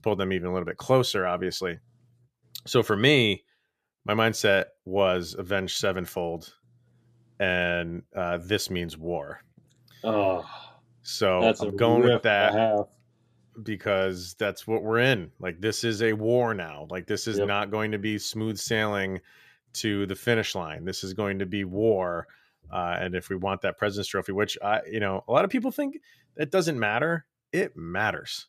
pulled them even a little bit closer, obviously. So, for me, my mindset was avenge sevenfold. And uh, this means war. Oh, so, that's I'm going with that because that's what we're in. Like, this is a war now. Like, this is yep. not going to be smooth sailing to the finish line. This is going to be war. Uh, and if we want that President's trophy, which I, you know, a lot of people think it doesn't matter. It matters.